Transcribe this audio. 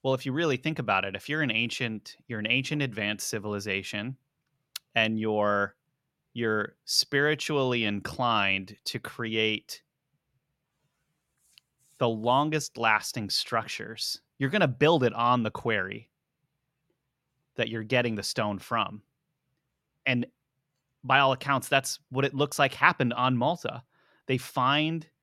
Well, if you really think about it, if you're an ancient, you're an ancient advanced civilization, and you're you're spiritually inclined to create. The longest lasting structures. You're gonna build it on the quarry that you're getting the stone from. And by all accounts, that's what it looks like happened on Malta. They find